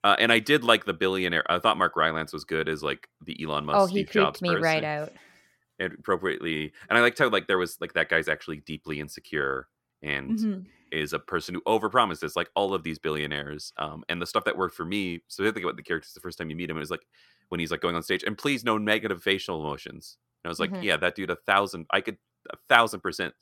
Uh, and I did like the billionaire. I thought Mark Rylance was good as like the Elon Musk. Oh, he freaked me person. right out. And appropriately, and I liked how like there was like that guy's actually deeply insecure. And mm-hmm. is a person who overpromises, like, all of these billionaires. Um, and the stuff that worked for me, so you think about the characters the first time you meet him, it was, like, when he's, like, going on stage. And please, no negative facial emotions. And I was, like, mm-hmm. yeah, that dude, a thousand, I could, a thousand percent,